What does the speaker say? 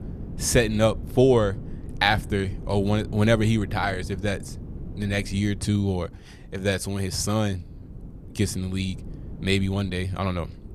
setting up for after or when, whenever he retires, if that's the next year or two, or if that's when his son gets in the league, maybe one day. I don't know.